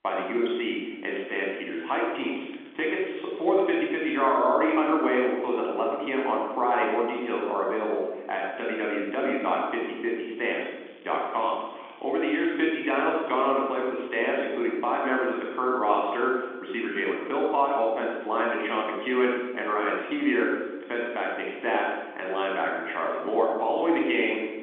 by the UFC and Stampeders hype teams. Tickets for the 50 50 draw are already underway and will close at 11 p.m. on Friday. More details are available at www.5050stamps.com. Com. Over the years, 50 Dynals have gone on to play for the Stamps, including five members of the current roster: receiver Jalen Philpot, offensive lineman Sean McEwen, and Ryan Skevier; defensive back Nick Stats, and linebacker Charlie Moore. Following the game,